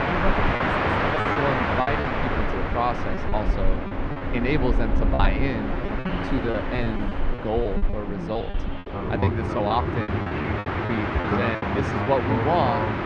and what the process is. Well, inviting people into the process also mm-hmm. enables them to buy in mm-hmm. to the end goal or mm-hmm. result. Mm-hmm. I think that so often we present, this is what we want,